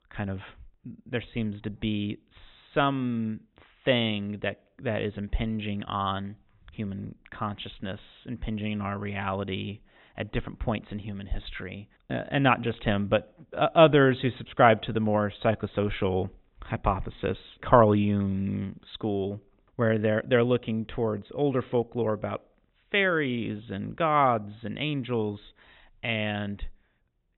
kind of there seems to be some thing that that is impinging on. Human consciousness impinging on our reality at different points in human history, uh, and not just him, but uh, others who subscribe to the more psychosocial hypothesis, Carl Jung school, where they're they're looking towards older folklore about fairies and gods and angels, and